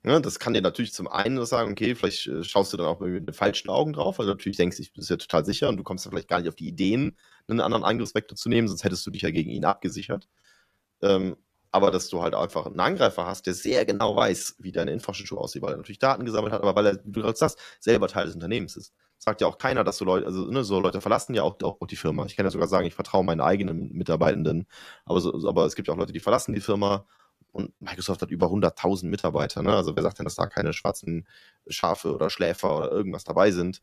Ja, das kann dir natürlich zum einen sagen, okay, vielleicht schaust du dann auch mit den falschen Augen drauf, weil du natürlich denkst, ich bist ja total sicher und du kommst da vielleicht gar nicht auf die Ideen, einen anderen Eingriffsvektor zu nehmen, sonst hättest du dich ja gegen ihn abgesichert. Ähm, aber dass du halt einfach einen Angreifer hast, der sehr genau weiß, wie deine Infrastruktur aussieht, weil er natürlich Daten gesammelt hat, aber weil er als das selber Teil des Unternehmens ist. Sagt ja auch keiner, dass so Leute, also ne, so Leute verlassen ja auch, auch die Firma. Ich kann ja sogar sagen, ich vertraue meinen eigenen Mitarbeitenden. Aber, so, aber es gibt ja auch Leute, die verlassen die Firma. Und Microsoft hat über 100.000 Mitarbeiter. Ne? Also wer sagt denn, dass da keine schwarzen Schafe oder Schläfer oder irgendwas dabei sind?